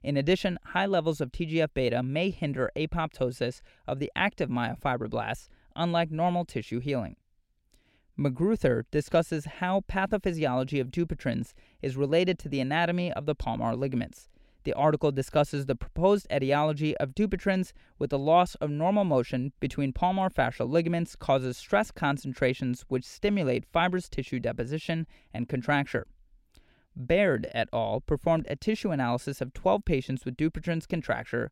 In addition, high levels of TGF-beta may hinder apoptosis of the active myofibroblasts unlike normal tissue healing. McGruther discusses how pathophysiology of dupuytrens is related to the anatomy of the palmar ligaments. The article discusses the proposed etiology of dupuytrens with the loss of normal motion between palmar fascial ligaments causes stress concentrations which stimulate fibrous tissue deposition and contracture. Baird et al. performed a tissue analysis of 12 patients with dupuytrens contracture